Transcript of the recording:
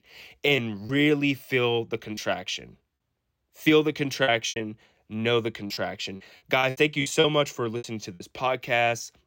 and really feel the contraction. Feel the contraction, know the contraction. Guys, thank you so much for listening to this